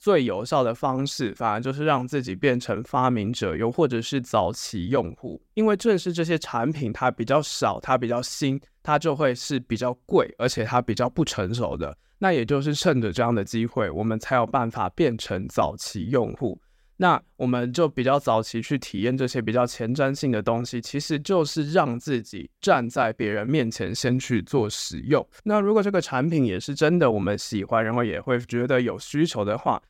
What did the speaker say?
最有效的方式，反而就是让自己变成发明者，又或者是早期用户。因为正是这些产品，它比较少，它比较新，它就会是比较贵，而且它比较不成熟的。那也就是趁着这样的机会，我们才有办法变成早期用户。那我们就比较早期去体验这些比较前瞻性的东西，其实就是让自己站在别人面前先去做使用。那如果这个产品也是真的，我们喜欢，然后也会觉得有需求的话